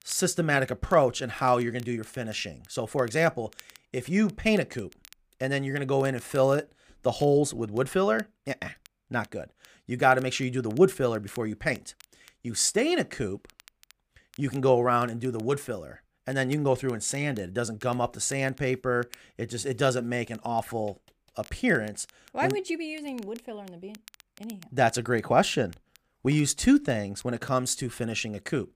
systematic approach and how you're gonna do your finishing. So for example, if you paint a coop and then you're gonna go in and fill it the holes with wood filler, nah, nah, not good. You gotta make sure you do the wood filler before you paint. You stain a coop, you can go around and do the wood filler and then you can go through and sand it. It doesn't gum up the sandpaper. It just it doesn't make an awful appearance. Why would you be using wood filler in the bean anyhow? That's a great question. We use two things when it comes to finishing a coop